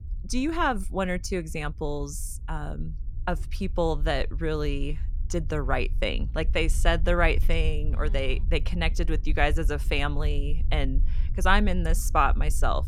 do you have one or two examples um, of people that really? did the right thing like they said the right thing or they they connected with you guys as a family and because i'm in this spot myself